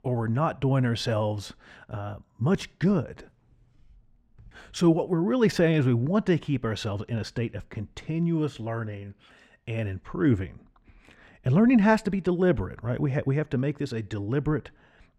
or we're not doing ourselves uh, much good. So, what we're really saying is we want to keep ourselves in a state of continuous learning. And improving, and learning has to be deliberate, right? We have we have to make this a deliberate